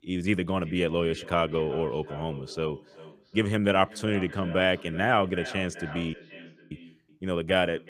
he's either going to be at Loyola Chicago or Oklahoma. So, giving him that opportunity to come back and now get a chance to be, you know, the guy that